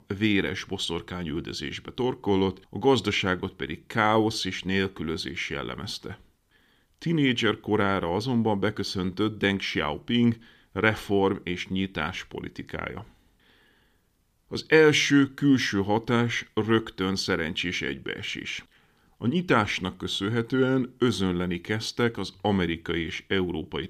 véres boszorkány üldözésbe torkollott, a gazdaságot pedig káosz és nélkülözés jellemezte. Tinédzser korára azonban beköszöntött Deng Xiaoping reform és nyitás politikája. Az első külső hatás rögtön szerencsés egybeesés. A nyitásnak köszönhetően özönleni kezdtek az amerikai és európai